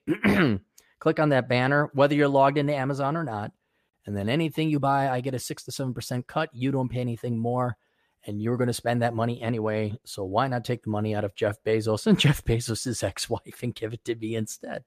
Click on that banner, whether you're logged into Amazon or not. And then anything you buy, I get a six to 7% cut. You don't pay anything more, and you're going to spend that money anyway. So why not take the money out of Jeff Bezos and Jeff Bezos' ex wife and give it to me instead?